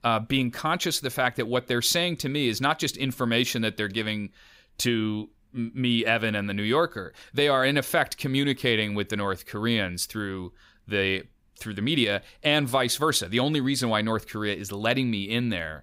uh, being conscious of the fact that what they're saying to me is not just information that they're giving to m- me, Evan, and the New Yorker. They are, in effect, communicating with the North Koreans through the through the media and vice versa. The only reason why North Korea is letting me in there